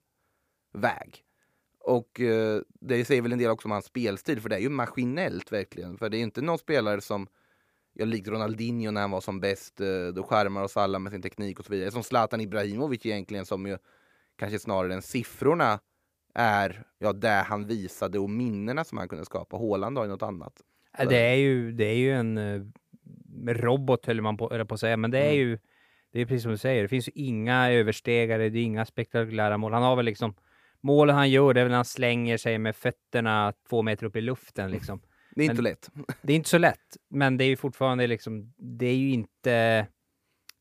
väg. Och eh, det säger väl en del också om hans spelstil, för det är ju maskinellt verkligen. För det är ju inte någon spelare som jag likte Ronaldinho när han var som bäst. Då skärmar oss alla med sin teknik och så vidare. Som Zlatan Ibrahimovic egentligen som ju kanske snarare än siffrorna är ja, där han visade och minnena som han kunde skapa. Haaland har ju något annat. Det är ju, det är ju en robot höll man på att säga, men det är mm. ju det är precis som du säger. Det finns inga överstegare, det är inga spektakulära mål. Han har väl liksom mål han gör, är väl när han slänger sig med fötterna två meter upp i luften liksom. Det är, inte lätt. det är inte så lätt, men det är ju fortfarande liksom. Det är ju inte.